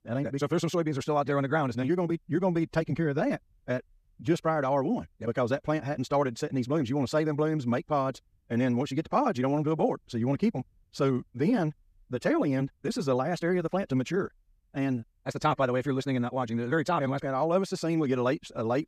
That ain't okay. Be- so. If there's some soybeans that are still out there yeah. on the ground, now nice. you're gonna be you're gonna be taking care of that at just prior to R one. Yeah. Because that plant hadn't started setting these blooms. You want to save them blooms, make pods, and then once you get the pods, you don't want them to abort. So you want to keep them. So then. The tail end, this is the last area of the plant to mature. And that's the top, by the way, if you're listening and not watching. The very top, and all of us have seen we get a late, a late